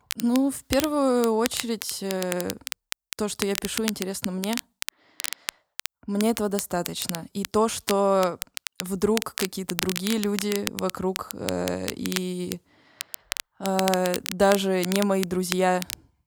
Ну, в первую очередь то, что я пишу, интересно мне. Мне этого достаточно. И то, что Вдруг какие-то другие люди вокруг, э, и э, даже не мои друзья